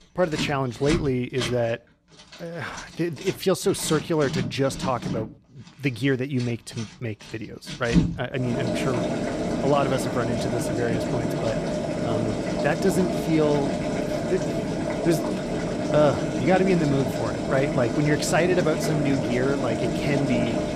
part of the challenge lately is that it feels so circular to just talk about the gear that you make to make videos, right? I mean, I'm sure a lot of us have run into this at various points, but um, that doesn't feel. There's, uh, you gotta be in the mood for it, right? Like when you're excited about some new gear, like it can be